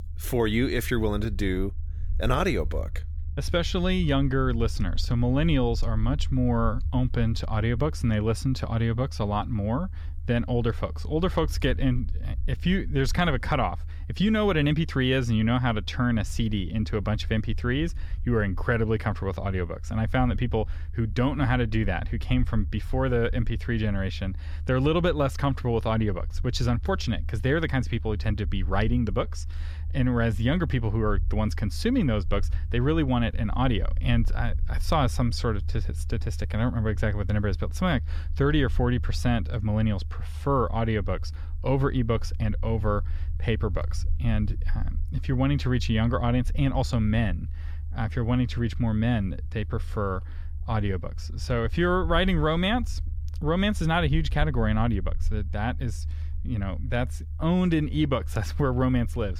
for you if you're willing to do an audiobook, especially younger listeners. So, millennials are much more open to audiobooks and they listen to audiobooks a lot more. Than older folks. Older folks get in. If you, there's kind of a cutoff. If you know what an MP3 is and you know how to turn a CD into a bunch of MP3s, you are incredibly comfortable with audiobooks. And I found that people who don't know how to do that, who came from before the MP3 generation, they're a little bit less comfortable with audiobooks, which is unfortunate because they're the kinds of people who tend to be writing the books. And whereas the younger people who are the ones consuming those books, they really want it in audio. And I, I saw some sort of t- statistic, and I don't remember exactly what the number is, but something like 30 or 40% of millennials. Prefer audiobooks over ebooks and over paper books. And um, if you're wanting to reach a younger audience and also men, uh, if you're wanting to reach more men, they prefer audiobooks. So if you're writing romance, romance is not a huge category in audiobooks. That is, you know, that's owned in ebooks. That's where romance